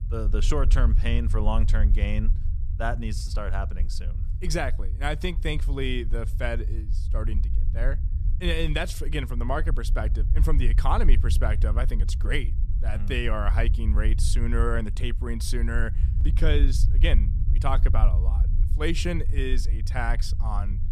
the, the short term pain for long term gain. That needs to start happening soon. Exactly. And I think, thankfully, the Fed is starting to get there. And that's again from the market perspective and from the economy perspective. I think it's great that mm. they are hiking rates sooner and the tapering sooner because, again, we talk about it a lot. Inflation is a tax on